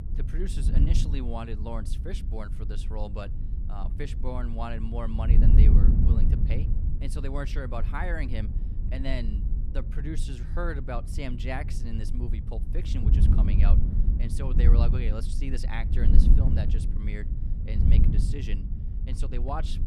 the producers initially wanted lawrence fishburne for this role but uh, fishburne wanted more money than they were willing to pay and so they weren't sure about hiring him and then the producers heard about sam jackson in this movie pulp fiction which is coming out and so they were like okay let's see this actor in this film that just premiered and make a decision and so they watched